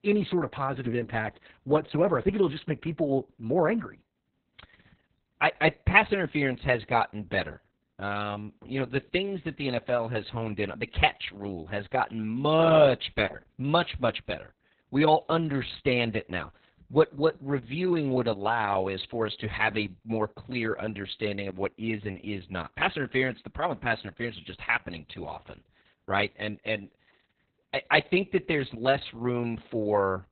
any sort of positive impact whatsoever. I think it'll just make people more angry. I, I pass interference has gotten better. Um, you know the things that the NFL has honed in. The catch rule has gotten much better, much much better. We all understand it now. What what reviewing would allow is for us to have a more clear understanding of what is and is not pass interference. The problem with pass interference is just happening too often, right? And and I think that there's less room for.